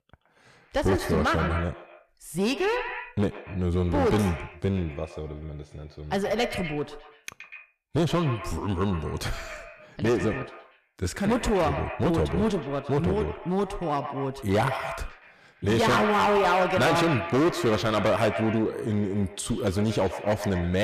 Das Boots ist machen? machen ja. Segel? Nee, nur so ein Binnen- Binnenwasser oder wie man das nennt. So also Elektroboot Nee, schon Boot Elektroboot nee, so. Das kann Motor. Motor-Boot. Motorboot. Motorboot. Mo- Motorboot. Jacht. Nee, ja, schon, wow, ja, genau. Nein, schon Bootsführerschein, aber halt, wo du im in, in Zu, also nicht auf offenem